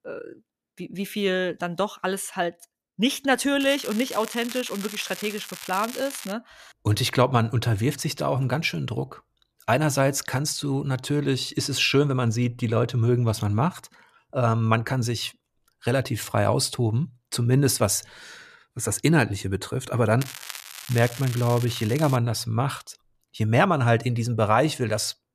Wie, wie viel dann doch alles halt nicht natürlich und nicht authentisch und wirklich strategisch geplant ist,? Ne? Und ich glaube, man unterwirft sich da auch einen ganz schönen Druck. Einerseits kannst du natürlich ist es schön, wenn man sieht, die Leute mögen, was man macht. Ähm, man kann sich relativ frei austoben, zumindest was, was das Inhaltliche betrifft. Aber dann merkt man glaube ich, je länger man das macht, je mehr man halt in diesem Bereich will,, dass,